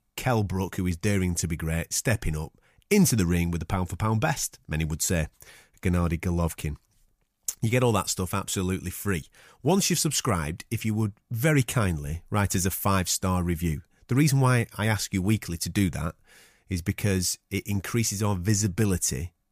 Kel Brook, who is daring to be great, stepping up into the ring with the pound for pound best, many would say, Gennady Golovkin. You get all that stuff absolutely free once you've subscribed. If you would very kindly write us a five star review, the reason why I ask you weekly to do that is because it increases our visibility